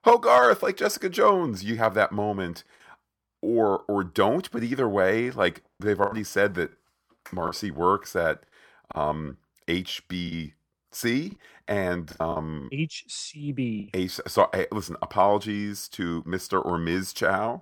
Ho Garth, like Jessica Jones, you have that moment. Or or don't, but either way, like they've already said that Marcy works at um, HBC and um HCB. H- so hey, listen, apologies to Mr. or Ms. Chow.